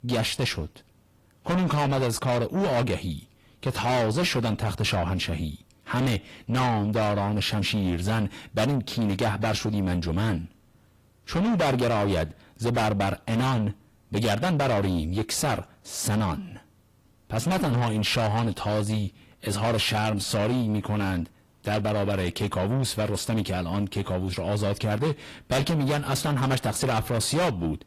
گشته شد کنون که آمد از کار او آگهی که تازه شدن تخت شاهنشهی همه نامداران شمشیر زن بر این کینگه بر شدی منجمن. چون او برگراید ز بربر انان به گردن براریم یک سر سنان پس نه تنها این شاهان تازی اظهار شرم ساری می کنند در برابر کیکاووس و رستمی که الان کیکاووس را آزاد کرده بلکه میگن اصلا همش تقصیر افراسیاب بود